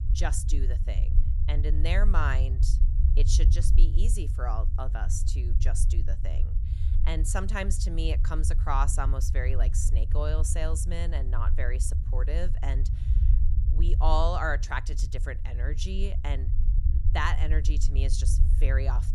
just do the thing. And in their mind, it should just be easy for all of us to just do the thing. And sometimes to me, it comes across almost very like snake oil salesmen and not very supportive. And we all are attracted to different energy. And that energy to me is just very off